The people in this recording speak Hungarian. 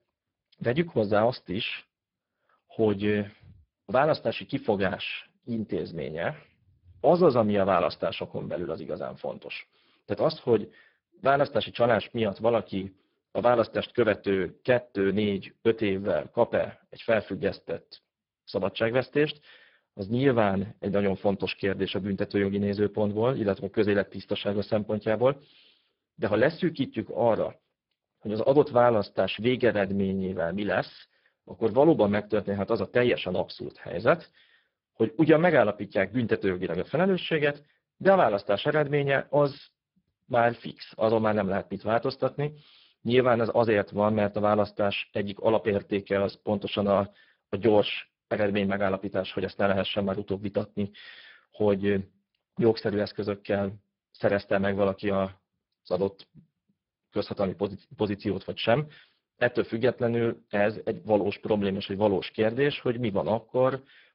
vegyük hozzá azt is, hogy a választási kifogás intézménye az az, ami a választásokon belül az igazán fontos. Tehát az, hogy választási csalás miatt valaki a választást követő kettő, négy, öt évvel kap egy felfüggesztett szabadságvesztést, az nyilván egy nagyon fontos kérdés a büntetőjogi nézőpontból, illetve a közélet tisztasága szempontjából, de ha leszűkítjük arra, hogy az adott választás végeredményével mi lesz, akkor valóban megtörténhet az a teljesen abszurd helyzet, hogy ugyan megállapítják büntetőjogilag a felelősséget, de a választás eredménye az már fix, azon már nem lehet mit változtatni. Nyilván ez azért van, mert a választás egyik alapértéke az pontosan a, a gyors eredmény megállapítás, hogy ezt ne lehessen már utóbb vitatni, hogy jogszerű eszközökkel szerezte meg valaki az adott közhatalmi pozí- pozíciót, vagy sem. Ettől függetlenül ez egy valós probléma és egy valós kérdés, hogy mi van akkor,